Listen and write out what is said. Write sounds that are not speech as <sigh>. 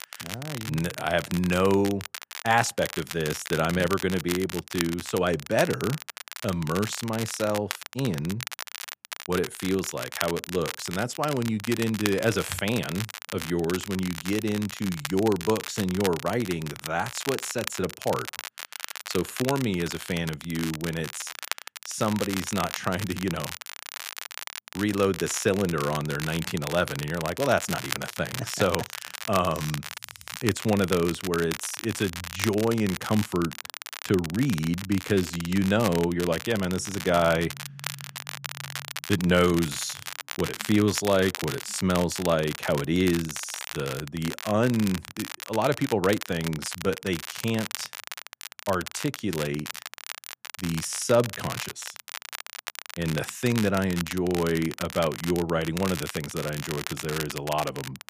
ah, n- i have no aspect of this that i'm ever going to be able to so i better immerse myself in what it feels like how it looks and that's why when you get into as a fan of yours when you get into your books and your writing that's what sets it apart. So for me as a fan of you when it's somebody's not trying to, you know, reload the cylinder on their 1911 and you're like, well that's not even a thing. So <laughs> um it's one of those where it's it's a joy and comfort to read because you know, you're like, yeah man this is a guy that knows what it feels like, what it smells like, how it is, the the un a lot of people write things but they can't articulate the subconscious. And the thing that I enjoy about your writing, one of the things that I enjoy because there is a lot of them,